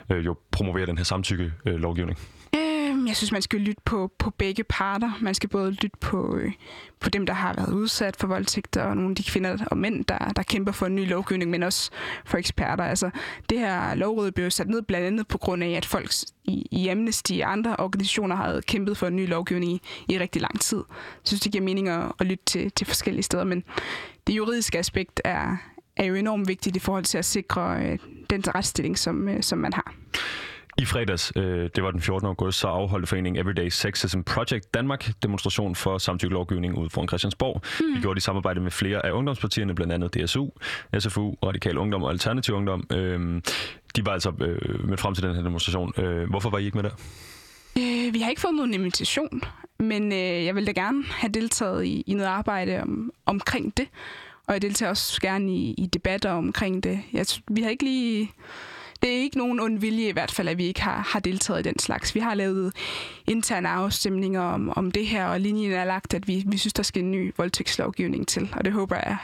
øh, jo promoverer den her samtykke øh, lovgivning øh, Jeg synes, man skal jo lytte på, på begge parter. Man skal både lytte på... Øh, på dem, der har været udsat for voldtægter, og nogle af de kvinder og mænd, der der kæmper for en ny lovgivning, men også for eksperter. Altså, det her lovråd blev sat ned blandt andet på grund af, at folk i, i Amnesty og andre organisationer har kæmpet for en ny lovgivning i, i rigtig lang tid. Jeg synes, det giver mening at, at lytte til, til forskellige steder, men det juridiske aspekt er, er jo enormt vigtigt i forhold til at sikre øh, den som øh, som man har. I fredags, det var den 14. august, så afholdte foreningen Everyday Sexism Project Danmark demonstration for samtykkelovgivning ude for en Christiansborg. Vi hmm. gjorde i samarbejde med flere af ungdomspartierne, blandt andet DSU, SFU, Radikal Ungdom og Alternativ Ungdom. De var altså med frem til den her demonstration. Hvorfor var I ikke med der? Vi har ikke fået nogen invitation, men jeg ville da gerne have deltaget i noget arbejde omkring det. Og jeg deltager også gerne i debatter omkring det. Vi har ikke lige. Det er ikke nogen ond vilje i hvert fald, at vi ikke har, har deltaget i den slags. Vi har lavet interne afstemninger om, om det her, og linjen er lagt, at vi, vi synes, der skal en ny voldtægtslovgivning til, og det håber jeg er,